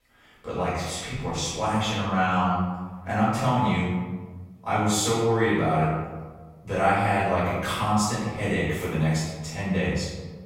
but like people are splashing around and i'm telling you i was so worried about it that i had like a constant headache for the next 10 days